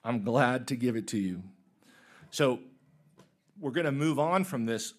it is. I'm glad to give it to you. So, we're going to move on from this